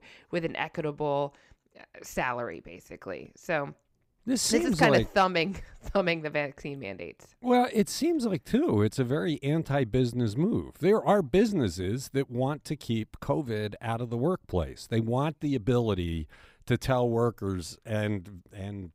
with an equitable salary basically so this, seems this is kind like, of thumbing thumbing the vaccine mandates. Well, it seems like too. It's a very anti-business move. There are businesses that want to keep COVID out of the workplace. They want the ability to tell workers and and